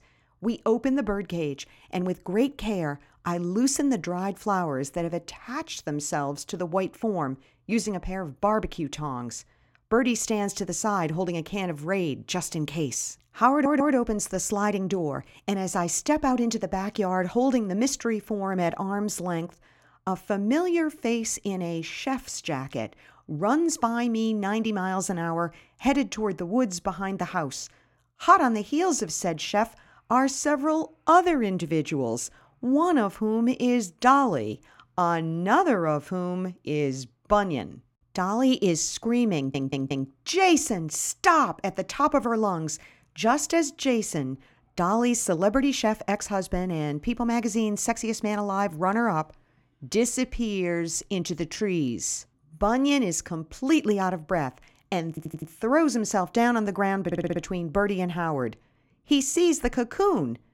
We open the birdcage, and with great care, I loosen the dried flowers that have attached themselves to the white form using a pair of barbecue tongs. Birdie stands to the side holding a can of raid just in case. Howard opens the sliding door, and as I step out into the backyard holding the mystery form at arm's length, a familiar face in a chef's jacket. Runs by me 90 miles an hour, headed toward the woods behind the house. Hot on the heels of said chef are several other individuals, one of whom is Dolly, another of whom is Bunyan. Dolly is screaming, Jason, stop, at the top of her lungs, just as Jason, Dolly's celebrity chef, ex husband, and People Magazine's sexiest man alive runner up, disappears into the trees. Bunyan is completely out of breath, and throws himself down on the ground between Bertie and Howard. He sees the cocoon.